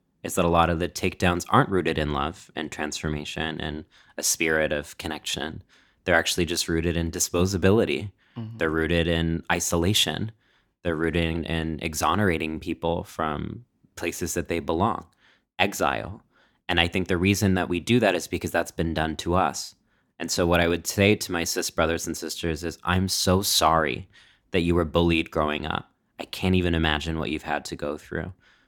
is that a lot of the takedowns aren't rooted in love and transformation and a spirit of connection they're actually just rooted in disposability. Mm-hmm. They're rooted in isolation. They're rooted in, in exonerating people from places that they belong, exile. And I think the reason that we do that is because that's been done to us. And so what I would say to my cis brothers and sisters is, I'm so sorry that you were bullied growing up. I can't even imagine what you've had to go through.